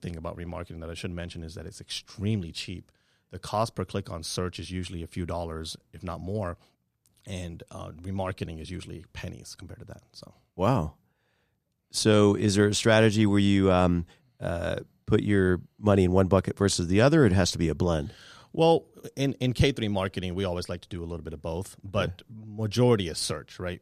thing about remarketing that I should mention is that it's extremely cheap. The cost per click on search is usually a few dollars, if not more, and uh, remarketing is usually pennies compared to that. So wow. So is there a strategy where you um, uh, put your money in one bucket versus the other? Or it has to be a blend. Well, in, in K3 marketing, we always like to do a little bit of both, but majority is search, right?